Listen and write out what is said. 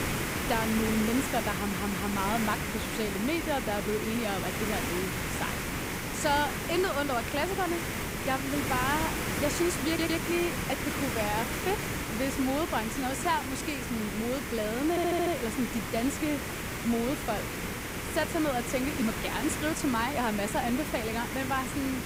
der er nogle mennesker, der har meget magt på sociale medier, der er blevet enige om, at det her det er sejt. Så intet under over klassikerne. Jeg vil bare... Jeg synes virkelig, at det kunne være fedt, hvis modebranchen, og især måske sådan modebladene, eller sådan de danske modefolk, satte sig ned og tænkte, I må gerne skrive til mig, jeg har masser af anbefalinger, men var sådan,